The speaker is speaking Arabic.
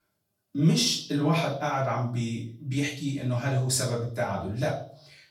مش الواحد قاعد عم بيحكي انه هذا هو سبب التعادل لا